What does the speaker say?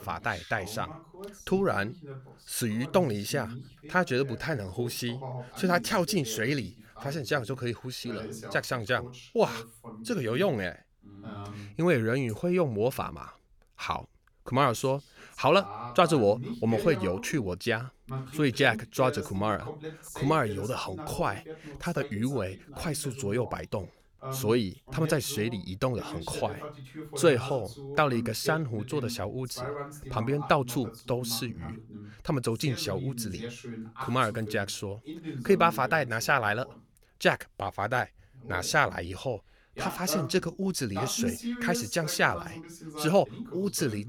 发带带上。突然，死鱼动了一下，他觉得不太能呼吸，所以他跳进水里，发现这样就可以呼吸了。Jack 像这样，哇，这个有用诶。因为人鱼会用魔法嘛。好，Kumar 说：“好了，抓着我，我们会游去我家。”所以 Jack 抓着 Kumar，Kumar 游得很快，他的鱼尾快速左右摆动，所以他们在水里移动得很快。最后到了一个珊瑚做的小屋子，旁边到处都是鱼。他们走进小屋子里，库马尔跟 Jack 说：“可以把发带拿下来了。”Jack 把发带拿下来以后，他发现这个屋子里的水开始降下来，之后屋子里